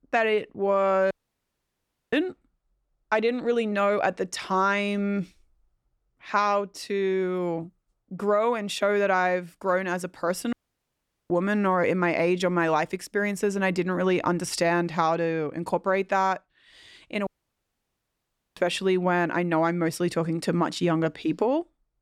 That it was redundant. I didn't really know at the time how to grow and show that I've grown as a person woman or in my age or my life experiences. And I didn't really understand how to incorporate that in a especially when I know I'm mostly talking to much younger people